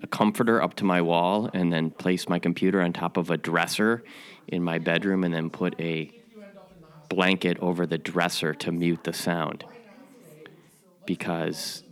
a comforter up to my wall and then place my computer on top of a dresser in my bedroom and then put a blanket over the dresser to mute the sound because